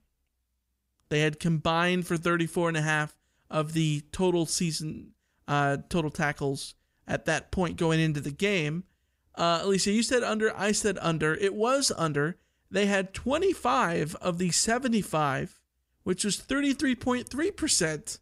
They had combined for thirty-four and a half of the total season uh, total tackles at that point going into the game. Uh Alicia, you said under, I said under. It was under. They had twenty-five of the seventy-five. Which was thirty three point three percent,